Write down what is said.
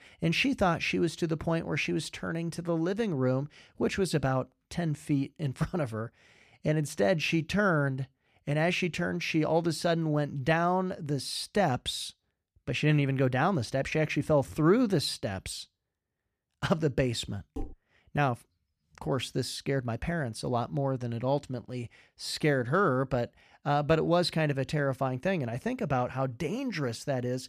and she thought she was to the point where she was turning to the living room, which was about ten feet in front of her. And instead, she turned, and as she turned, she all of a sudden went down the steps, but she didn't even go down the steps. She actually fell through the steps of the basement. Now, of course this scared my parents a lot more than it ultimately scared her but uh, but it was kind of a terrifying thing and i think about how dangerous that is